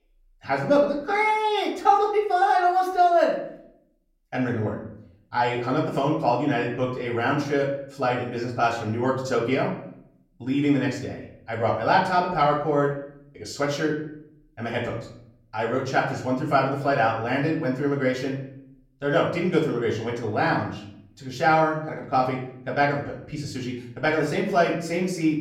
how's the book? I'm like, Great, totally fine, almost done. I hadn't written a word. I hung up the phone, called United, booked a round trip flight in business class from Newark to Tokyo, leaving the next day. I brought my laptop, a power cord, a sweatshirt, and my headphones. I wrote chapters one through five of the flight out, landed, went through immigration. Or no, didn't go through immigration, went to the lounge, took a shower, had a cup of coffee, got back on a piece of sushi, got back on the same flight, same seat.